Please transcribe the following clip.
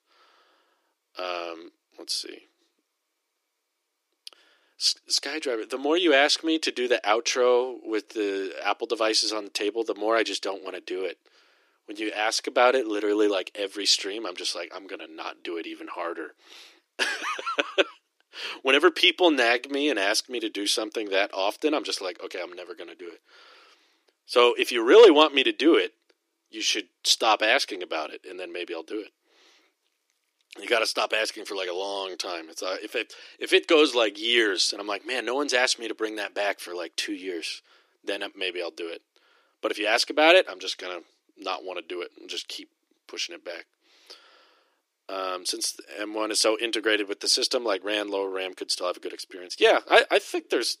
Um, let's see. Skydriver, the more you ask me to do the outro with the Apple devices on the table, the more I just don't want to do it. When you ask about it, literally, like every stream, I'm just like, I'm gonna not do it. Even harder. whenever people nag me and ask me to do something that often i'm just like okay i'm never going to do it so if you really want me to do it you should stop asking about it and then maybe i'll do it you got to stop asking for like a long time it's like, if it if it goes like years and i'm like man no one's asked me to bring that back for like two years then maybe i'll do it but if you ask about it i'm just gonna not want to do it and just keep pushing it back um, since M1 is so integrated with the system, like RAM, lower RAM could still have a good experience. Yeah, I, I think there's